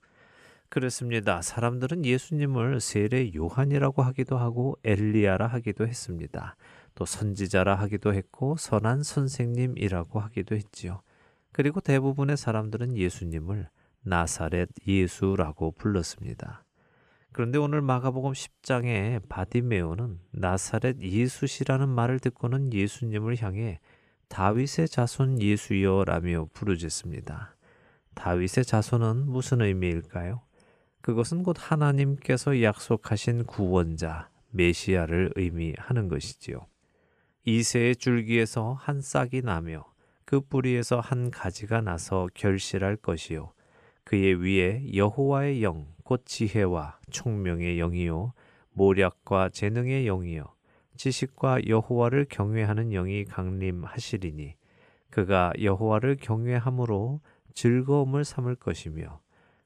그렇습니다. 사람들은 예수님을 세례 요한이라고 하기도 하고 엘리야라 하기도 했습니다. 또 선지자라 하기도 했고 선한 선생님이라고 하기도 했지요. 그리고 대부분의 사람들은 예수님을 나사렛 예수라고 불렀습니다. 그런데 오늘 마가복음 10장에 바디 메오는 나사렛 예수시라는 말을 듣고는 예수님을 향해 다윗의 자손 예수여라며 부르짖습니다. 다윗의 자손은 무슨 의미일까요? 그것은 곧 하나님께서 약속하신 구원자 메시아를 의미하는 것이지요. 이세의 줄기에서 한 싹이 나며 그 뿌리에서 한 가지가 나서 결실할 것이요. 그의 위에 여호와의 영, 곧 지혜와 총명의 영이요, 모략과 재능의 영이요, 지식과 여호와를 경외하는 영이 강림하시리니 그가 여호와를 경외함으로 즐거움을 삼을 것이며